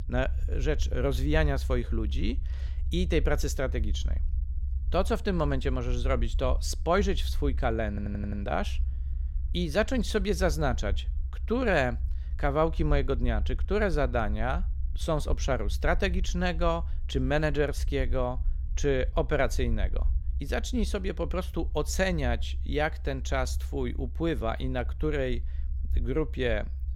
na rzecz rozwijania swoich ludzi i tej pracy strategicznej. To, co w tym momencie możesz zrobić, to spojrzeć w swój kalendarz i zacząć sobie zaznaczać, które kawałki mojego dnia, czy które zadania są z obszaru strategicznego, czy menedżerskiego, czy operacyjnego. I zacznij sobie po prostu oceniać, jak ten czas twój upływa i na której grupie